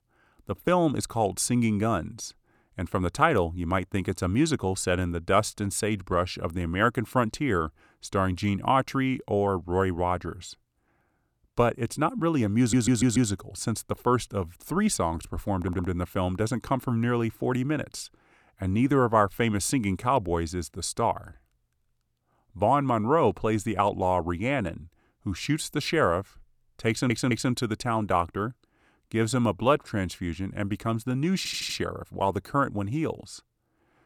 The film is called Singing Guns, and from the title, you might think it's a musical set in the dust and sagebrush of the American frontier starring Gene Autry or Roy Rogers. But it's not really a musical, since the first of three songs performed in the film doesn't come from nearly 40 minutes, and neither of our famous singing cowboys is the star. Vaughn Monroe plays the outlaw Rhiannon who shoots the sheriff, takes him to the town doctor, gives him a blood transfusion, and becomes the new sheriff while the current one heals?